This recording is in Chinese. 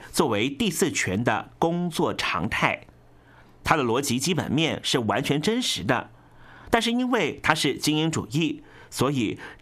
作为第四权的工作常态，它的逻辑基本面是完全真实的，但是因为它是精英主义。所以